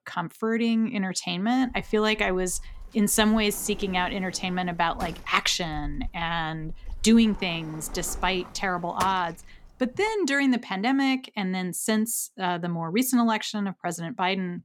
comforting entertainment. I feel like I was in some ways seeking out entertainment about like action and doing things despite terrible odds but then during the pandemic and then since uh, the more recent election of president biden